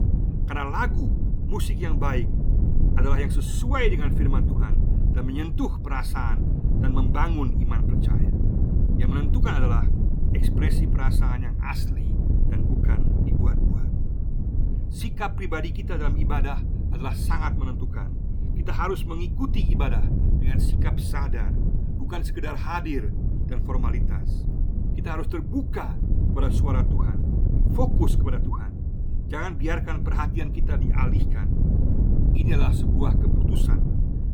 Karena lagu musik yang baik adalah yang sesuai dengan firman Tuhan dan menyentuh perasaan dan membangun iman percaya. Yang menentukan adalah ekspresi perasaan yang asli dan bukan dibuat-buat. Sikap pribadi kita dalam ibadah adalah sangat menentukan. Kita harus mengikuti ibadah Dengan sikap sadar Bukan sekedar hadir dan formalitas Kita harus terbuka Kepada suara Tuhan Fokus kepada Tuhan Jangan biarkan perhatian kita dialihkan Inilah sebuah keputusan